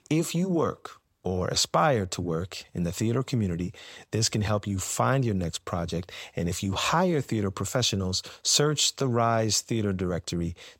If you work, or aspire to work in the theater community. This can help you find your next project. And if you hire theater professionals, search the Rise Theater directory